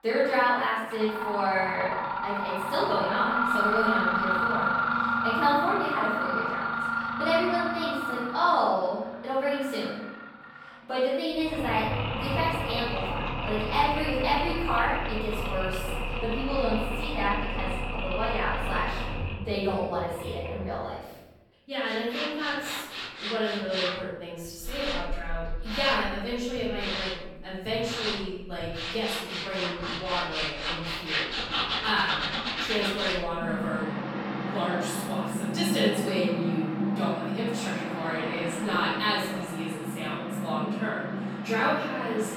their drought lasted for it's still going on so we're going on year four and california had a four-year drought but everyone thinks like oh it'll rain soon but the thing is is that the effects amplify like every with every car it gets worse but people don't see that because of the whiteout slash they don't want to see it in real life yeah and i think that's one of the really important things to say about drought yeah eventually it might rain eventually like yes you could bring water in in theory um transporting water over large swaths of distance when you don't have the infrastructure for it is not as easy as it sounds long term drought has